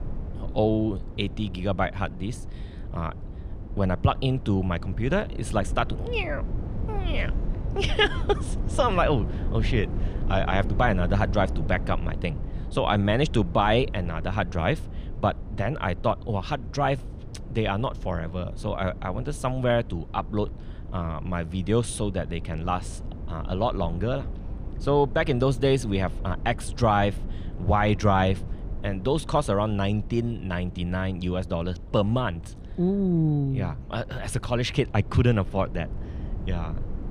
old 80 gigabyte hard disk. Uh, when I plug into my computer, it's like start to... Meow. so I'm like, oh, oh shit! I, I have to buy another hard drive to back up my thing. So I managed to buy another hard drive, but then I thought, oh a hard drive they are not forever. So I I wanted somewhere to upload, uh, my videos so that they can last uh, a lot longer. So back in those days, we have uh, X drive, Y drive, and those cost around nineteen ninety nine US dollars per month. Mm. Yeah, as a college kid, I couldn't afford that. Yeah.